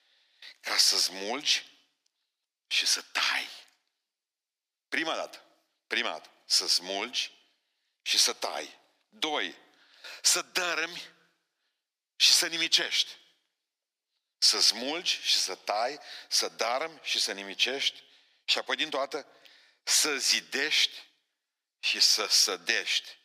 Ca să smulgi și să tai. Prima dată. Prima dată. Să smulgi și să tai. Doi, să dărâmi și să nimicești. Să smulgi și să tai, să dărâmi și să nimicești. Și apoi din toată, să zidești și să sădești.